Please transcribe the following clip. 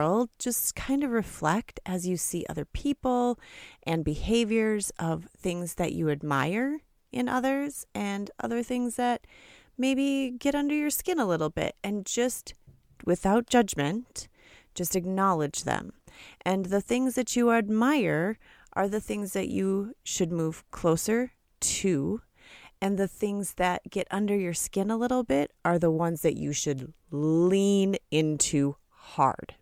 just kind of reflect as you see other people and behaviors of things that you admire in others and other things that maybe get under your skin a little bit. And just without judgment, just acknowledge them. And the things that you admire are the things that you should move closer to. And the things that get under your skin a little bit are the ones that you should lean into hard